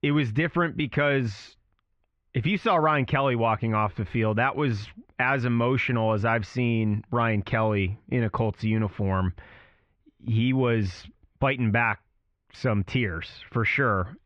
it was different because if you saw ryan kelly walking off the field that was as emotional as i've seen ryan kelly in a colts uniform he was biting back some tears for sure